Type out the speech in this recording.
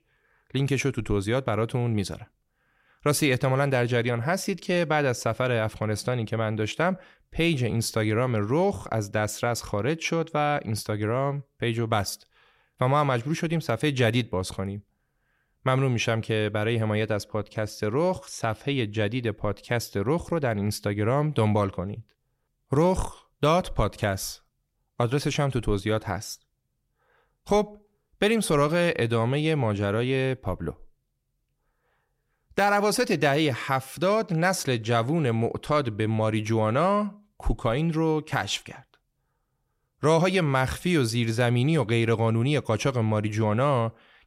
لینکش رو تو توضیحات براتون میذارم. راستی احتمالا در جریان هستید که بعد از سفر افغانستانی که من داشتم پیج اینستاگرام رخ از دسترس خارج شد و اینستاگرام پیج رو بست و ما هم مجبور شدیم صفحه جدید باز کنیم ممنون میشم که برای حمایت از پادکست رخ صفحه جدید پادکست رخ رو در اینستاگرام دنبال کنید. رخ دات پادکست آدرسش هم تو توضیحات هست. خب بریم سراغ ادامه ماجرای پابلو. در عواسط دهه هفتاد نسل جوون معتاد به ماریجوانا کوکاین رو کشف کرد. راه های مخفی و زیرزمینی و غیرقانونی قاچاق ماریجوانا